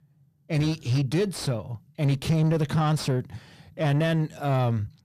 And okay. he, he did so, and he came to the concert. And then um,